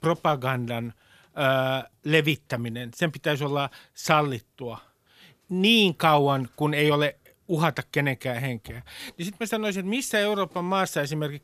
ö, levittäminen, sen pitäisi olla sallittua niin kauan kun ei ole uhata kenenkään henkeä. Niin sitten mä sanoisin, että missä Euroopan maassa,